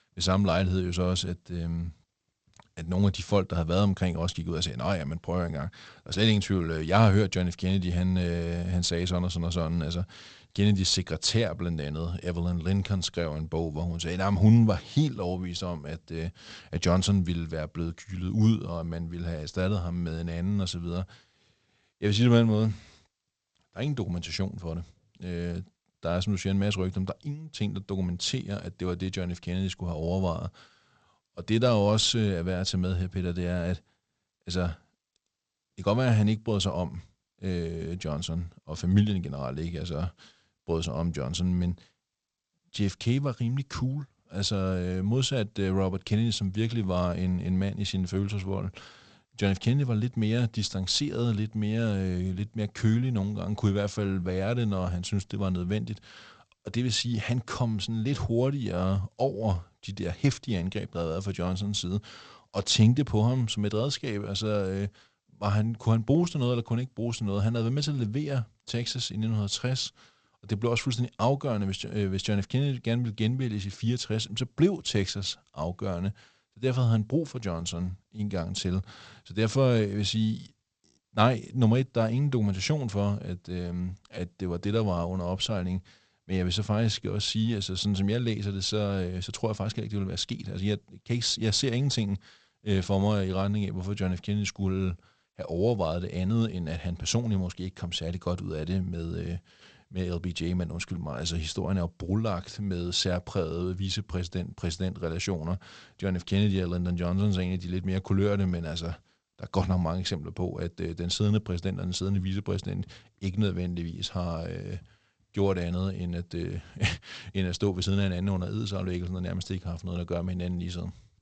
ved samme lejlighed jo så også, at, øh, at nogle af de folk, der havde været omkring, også gik ud og sagde, nej, ja, men prøv en gang. engang. Der er slet ingen tvivl. Jeg har hørt John F. Kennedy, han, øh, han sagde sådan og sådan og sådan, altså. Kennedys sekretær blandt andet, Evelyn Lincoln, skrev en bog, hvor hun sagde, at hun var helt overvist om, at, at Johnson ville være blevet kylet ud, og at man ville have erstattet ham med en anden osv. Jeg vil sige det på en måde, der er ingen dokumentation for det. Der er, som du siger, en masse rygter, om der er ingenting, der dokumenterer, at det var det, John F. Kennedy skulle have overvejet. Og det, der også er værd at tage med her, Peter, det er, at altså, det kan godt være, at han ikke bryder sig om Johnson og familien generelt. Ikke? Altså, brød sig om Johnson, men JFK var rimelig cool. Altså øh, modsat øh, Robert Kennedy, som virkelig var en, en mand i sin følelsesvold. John F. Kennedy var lidt mere distanceret, lidt mere, øh, lidt mere kølig nogle gange, han kunne i hvert fald være det, når han syntes, det var nødvendigt. Og det vil sige, at han kom sådan lidt hurtigere over de der hæftige angreb, der havde været fra Johnsons side, og tænkte på ham som et redskab. Altså, øh, var han, kunne han bruges til noget, eller kunne han ikke bruges til noget? Han havde været med til at levere Texas i 1960, det blev også fuldstændig afgørende, hvis, øh, hvis John F. Kennedy gerne ville genvælges i 64, så blev Texas afgørende. Så derfor havde han brug for Johnson en gang til. Så derfor jeg vil jeg sige, nej, nummer et, der er ingen dokumentation for, at, øh, at det var det, der var under opsejling. Men jeg vil så faktisk også sige, altså sådan som jeg læser det, så, øh, så tror jeg faktisk ikke, det ville være sket. Altså Jeg, kan ikke, jeg ser ingenting øh, for mig i retning af, hvorfor John F. Kennedy skulle have overvejet det andet, end at han personligt måske ikke kom særlig godt ud af det med... Øh, med LBJ, men undskyld mig, altså historien er jo brulagt med særprægede vicepræsident-præsidentrelationer. John F. Kennedy og Lyndon Johnson er en af de lidt mere kulørte, men altså, der er godt nok mange eksempler på, at uh, den siddende præsident og den siddende vicepræsident ikke nødvendigvis har uh, gjort andet end at, uh, end at stå ved siden af hinanden under edesafviklingen, og nærmest ikke har haft noget at gøre med hinanden lige siden.